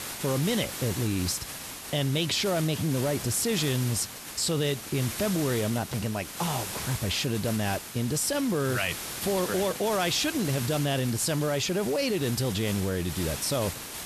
for a minute at least and make sure I'm making the right decisions. So that in February, I'm not thinking like, oh, crap, I should have done that in December right. for or, or I shouldn't have done that in December. I should have waited until January to do that. So